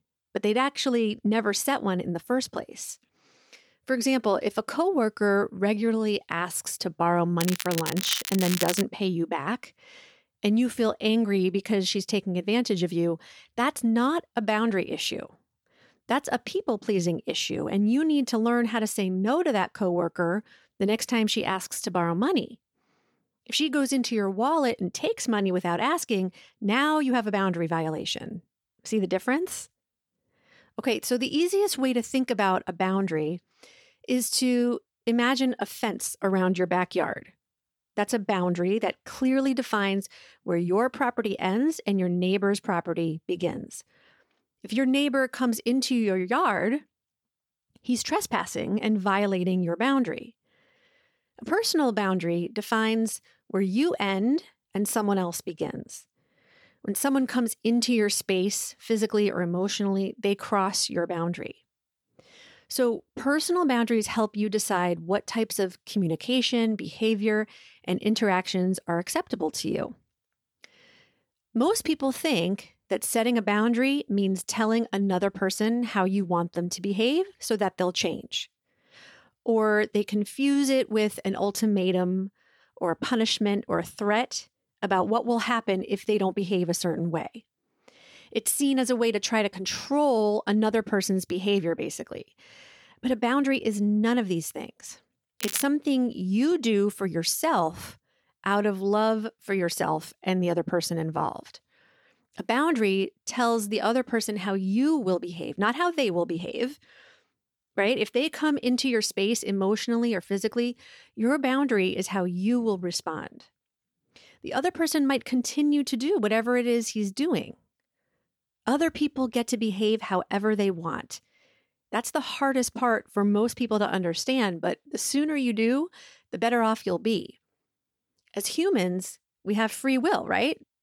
but they'd actually never set one in the first place. For example, if a coworker regularly asks to borrow money for lunch and then doesn't pay you back, and you feel angry because she's taking advantage of you, that's not a boundary issue. That's a people pleasing issue. And you need to learn how to say no to that coworker the next time she asks to borrow money. If she goes into your wallet and takes money without asking, now you have a boundary violation. See the difference? Okay, so the easiest way to think about a boundary is to imagine a fence around your backyard. That's a boundary that clearly defines where your property ends and your neighbor's property begins. If your neighbor comes into your yard, he's trespassing and violating your boundary. A personal boundary defines where you end and someone else begins. When someone comes into your space, physically or emotionally, they cross your boundary. So, personal boundaries help you decide what types of communication, behavior, and interactions are acceptable to you. Most people think that setting a boundary means telling another person how you want them to behave so that they'll change. Or they confuse it with an ultimatum or a punishment or a threat about what will happen if they don't behave a certain way. It's seen as a way to try to control another person's behavior, basically. But a boundary is none of these things. It's something you do for yourself out of love for yourself and the other person involved. A boundary tells the other person how you will behave, not how they will behave, right? If they come into your space emotionally or physically, your boundary is how you will respond. The other person might continue to do whatever it is he's doing. Other people get to behave however they want. That's the hardest part for most people to understand, but the sooner you do, the better off you'll be. As humans, we have free will, right?